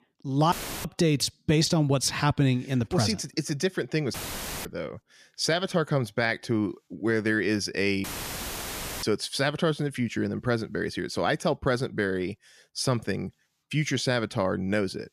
Live updates based on what's happening in the present. Well, see, it's, a, it's a different thing with though. Savatar comes back to where there is a, So it's Savitar's in the future and then present berry's here. So I tell present berry something, future Savitar knows it.